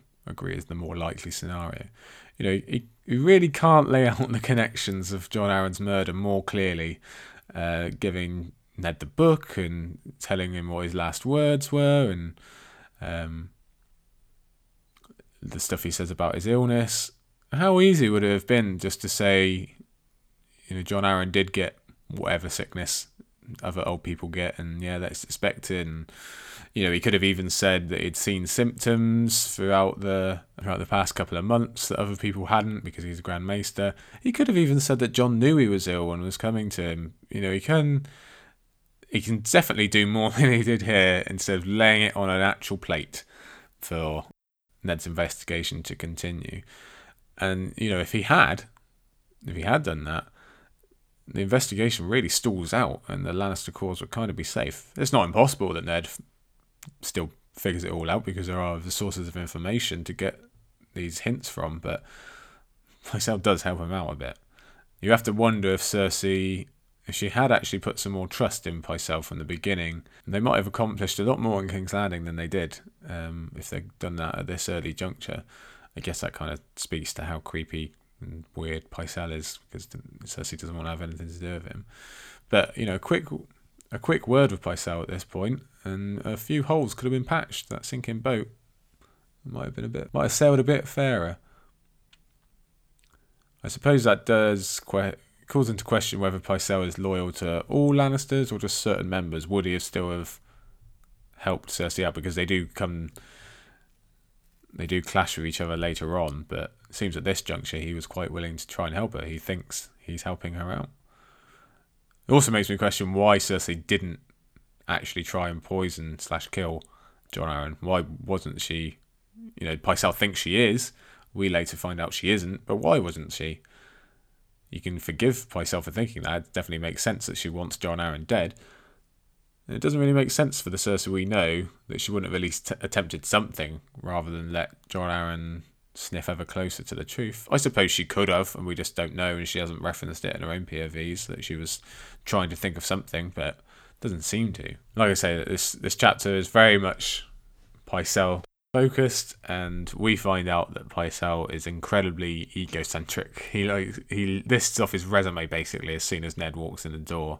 Agree is the more likely scenario. You know, you he, he really can't lay out the connections of John Aaron's murder more clearly, uh, giving Ned the book and telling him what his last words were and um, the stuff he says about his illness. How easy would it have been just to say, you know, John Aaron did get whatever sickness. Other old people get, and yeah, that's expected. And you know, he could have even said that he'd seen symptoms throughout the throughout the past couple of months that other people hadn't, because he's a grandmaster. He could have even said that John knew he was ill and was coming to him. You know, he can, he can definitely do more than he did here instead of laying it on an actual plate for Ned's investigation to continue. And you know, if he had, if he had done that. The investigation really stalls out, and the Lannister cause would kind of be safe. It's not impossible that Ned f- still figures it all out because there are the sources of information to get these hints from. But myself does help him out a bit. You have to wonder if Cersei, if she had actually put some more trust in myself from the beginning, they might have accomplished a lot more in King's Landing than they did um, if they'd done that at this early juncture. I guess that kind of speaks to how creepy. And weird Pycelle is because Cersei doesn't want to have anything to do with him. But you know, a quick, a quick word with Pycelle at this point, and a few holes could have been patched. That sinking boat might have been a bit, might have sailed a bit fairer. I suppose that does que- cause into question whether Pycelle is loyal to all Lannisters or just certain members. Would he still have helped Cersei out because they do come, they do clash with each other later on, but. Seems at this juncture he was quite willing to try and help her. He thinks he's helping her out. It also makes me question why Cersei didn't actually try and poison slash kill John Aaron. Why wasn't she? You know, Pycelle thinks she is. We later find out she isn't, but why wasn't she? You can forgive Pycelle for thinking that. It definitely makes sense that she wants John Aaron dead. It doesn't really make sense for the Cersei we know that she wouldn't have at least t- attempted something rather than let John Aaron. Sniff ever closer to the truth. I suppose she could have, and we just don't know. And she hasn't referenced it in her own P.O.V.s that she was trying to think of something, but doesn't seem to. Like I say, this this chapter is very much Picel focused, and we find out that Picel is incredibly egocentric. He like he lists off his resume basically as soon as Ned walks in the door,